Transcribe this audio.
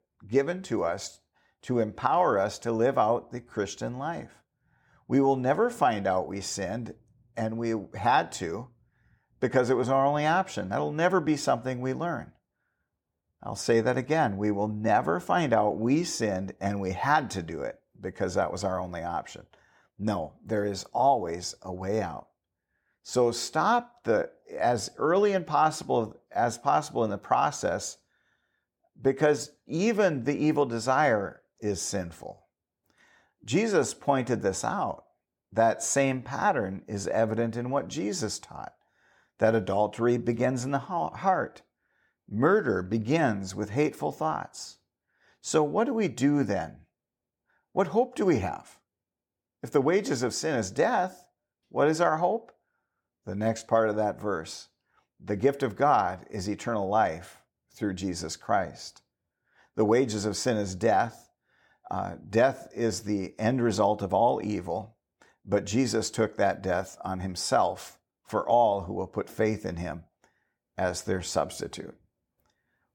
given to us to empower us to live out the Christian life. We will never find out we sinned. And we had to because it was our only option. That'll never be something we learn. I'll say that again. We will never find out we sinned and we had to do it because that was our only option. No, there is always a way out. So stop the as early and possible as possible in the process, because even the evil desire is sinful. Jesus pointed this out. That same pattern is evident in what Jesus taught. That adultery begins in the heart. Murder begins with hateful thoughts. So what do we do then? What hope do we have? If the wages of sin is death, what is our hope? The next part of that verse. The gift of God is eternal life through Jesus Christ. The wages of sin is death. Uh, death is the end result of all evil. But Jesus took that death on himself for all who will put faith in him as their substitute.